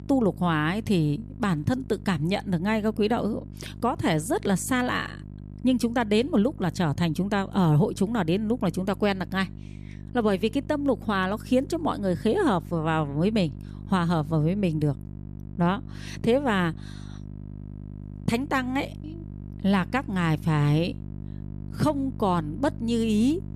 tu lục hòa ấy thì bản thân tự cảm nhận được ngay các quý đạo hữu có thể rất là xa lạ nhưng chúng ta đến một lúc là trở thành chúng ta ở hội chúng là đến lúc là chúng ta quen được ngay là bởi vì cái tâm lục hòa nó khiến cho mọi người khế hợp vào với mình hòa hợp vào với mình được đó thế và thánh tăng ấy là các ngài phải không còn bất như ý